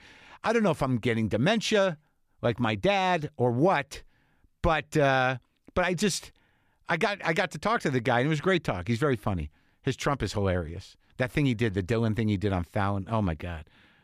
i don't know if i'm getting dementia like my dad or what but, uh, but i just I got, I got to talk to the guy and it was great talk he's very funny his trump is hilarious that thing he did, the Dylan thing he did on Fallon. Oh my god,